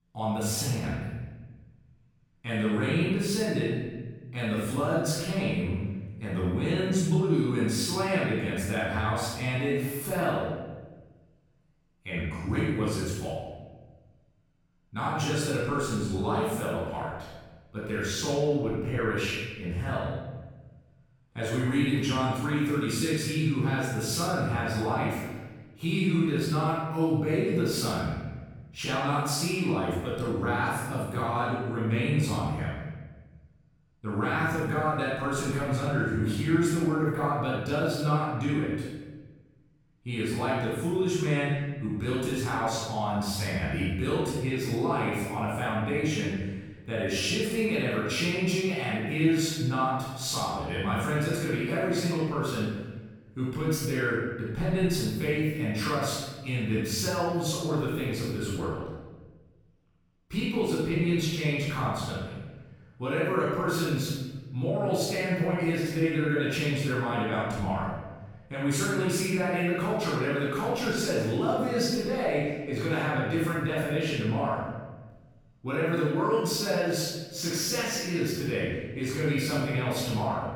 on the sand. And the rain descended, and the floods came, and the winds blew and slammed against that house, and it fell. And great was its fall. Not just that a person's life fell apart, but their soul would perish in hell. As we read in John 3:36, he who has the Son has life. He who does not obey the Son shall not see life, but the wrath of God remains on him. The wrath of God that person comes under who hears the Word of God but does not do it. He is like the foolish man. Who built his house on sand. He built his life on a foundation that is shifting and ever changing and is not solid. And my friends, that's going to be every single person who puts their dependence and faith and trust in themselves or the things of this world. People's opinions change constantly. Whatever a person's moral standpoint is today, they're going to change their mind about tomorrow. And we certainly see that in the culture. Whatever the culture says love is today is going to have a different definition tomorrow. Whatever the world says success is today is going to be something else tomorrow.